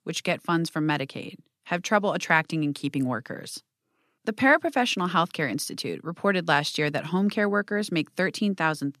which get funds from Medicaid, have trouble attracting and keeping workers. The Paraprofessional Healthcare Institute reported last year that home care workers make